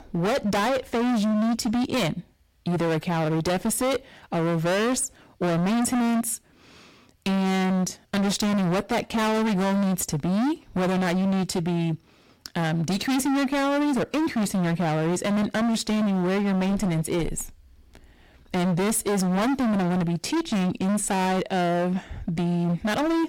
what diet phase you need to be in, either a calorie deficit, a reverse, or maintenance, and understanding what that calorie goal needs to be, whether or not you need to be. Um, decreasing your calories or increasing your calories, and then understanding where your maintenance is. And this is one thing that I'm going to be teaching inside of the not only